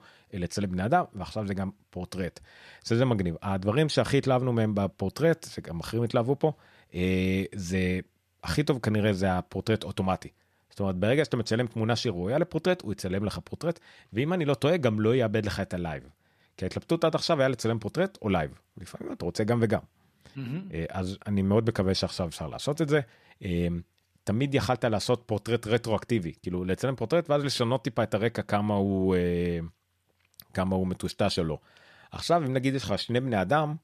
לצלם בני אדם, ועכשיו זה גם פורטרט. אז זה מגניב. הדברים שהכי התלהבנו מהם בפורטרט, שגם אחרים התלהבו פה, זה הכי טוב כנראה זה הפורטרט אוטומטי. זאת אומרת, ברגע שאתה מצלם תמונה שהיא ראויה לפורטרט, הוא יצלם לך פורטרט, ואם אני לא טועה, גם לא יאבד לך את הלייב. כי ההתלבטות עד עכשיו היה לצלם פורטרט או לייב. לפעמים אתה רוצה גם וגם. Mm-hmm. אז אני מאוד מקווה שעכשיו אפשר לעשות את זה. תמיד יכלת לעשות פורטרט רטרואקטיבי כאילו לצלם פורטרט ואז לשנות טיפה את הרקע כמה הוא אה, כמה הוא מטוסטש שלו. עכשיו אם נגיד יש לך שני בני אדם